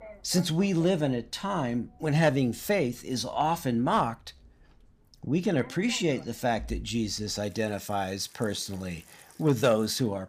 since we live in a time when having faith is often mocked, we can appreciate the fact that Jesus identifies personally with those who are